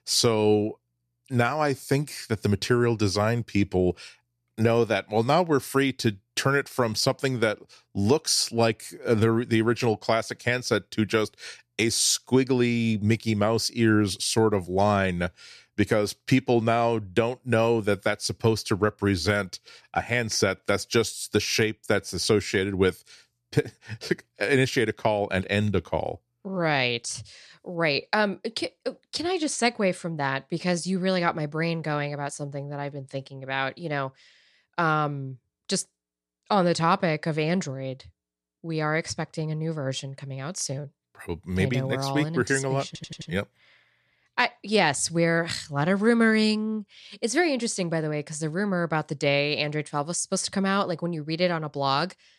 so now i think that the material design people know that well now we're free to turn it from something that looks like the the original classic handset to just a squiggly Mickey Mouse ears sort of line because people now don't know that that's supposed to represent a handset that's just the shape that's associated with to initiate a call and end a call right right um can, can I just segue from that because you really got my brain going about something that I've been thinking about you know um on the topic of Android, we are expecting a new version coming out soon. Maybe next we're week we're hearing a lot. Yep. I yes, we're a lot of rumoring. It's very interesting, by the way, because the rumor about the day Android 12 was supposed to come out, like when you read it on a blog,